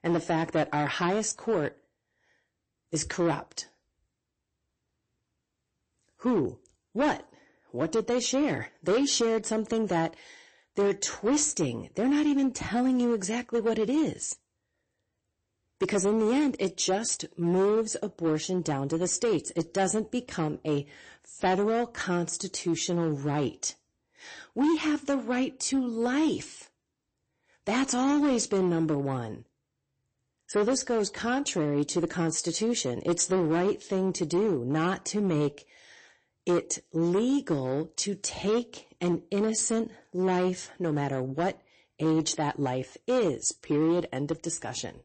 and the fact that our highest court is corrupt. Who? What? What did they share? They shared something that they're twisting, they're not even telling you exactly what it is. Because in the end, it just moves abortion down to the states. It doesn't become a federal constitutional right. We have the right to life. That's always been number one. So this goes contrary to the Constitution. It's the right thing to do, not to make it legal to take an innocent life, no matter what age that life is. Period. End of discussion.